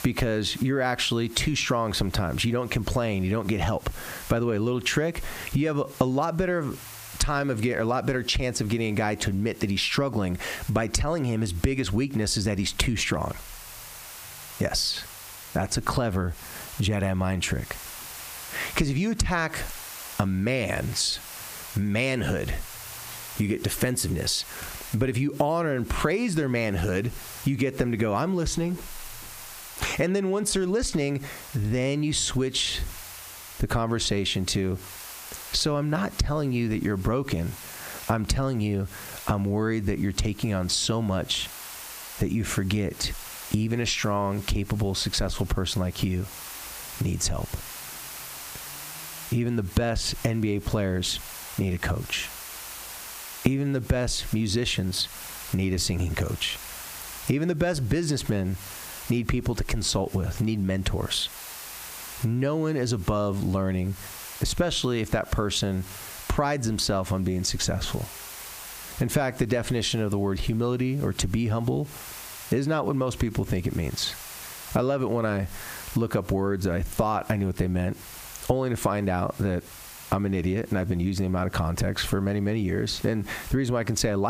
because you're actually too strong sometimes you don't complain you don't get help by the way a little trick you have a lot better of Time of getting a lot better chance of getting a guy to admit that he's struggling by telling him his biggest weakness is that he's too strong. Yes, that's a clever Jedi mind trick. Because if you attack a man's manhood, you get defensiveness. But if you honor and praise their manhood, you get them to go, I'm listening. And then once they're listening, then you switch the conversation to, so, I'm not telling you that you're broken. I'm telling you, I'm worried that you're taking on so much that you forget even a strong, capable, successful person like you needs help. Even the best NBA players need a coach. Even the best musicians need a singing coach. Even the best businessmen need people to consult with, need mentors. No one is above learning. Especially if that person prides himself on being successful. In fact, the definition of the word humility or to be humble is not what most people think it means. I love it when I look up words that I thought I knew what they meant, only to find out that I'm an idiot and I've been using them out of context for many, many years. And the reason why I can say I